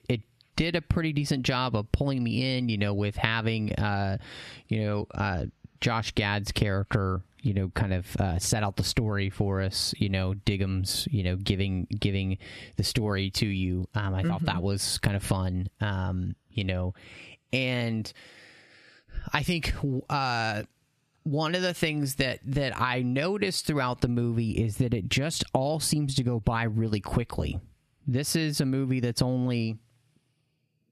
it did a pretty decent job of pulling me in you know with having uh you know uh, josh gad's character you know kind of uh, set out the story for us, you know, Diggum's, you know, giving giving the story to you. Um, I mm-hmm. thought that was kind of fun. Um, you know, and I think uh, one of the things that that I noticed throughout the movie is that it just all seems to go by really quickly. This is a movie that's only